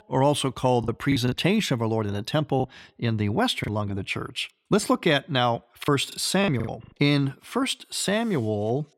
or also called the presentation of our lord in the temple in the western lung of the church let's look at now first samuel in 1 samuel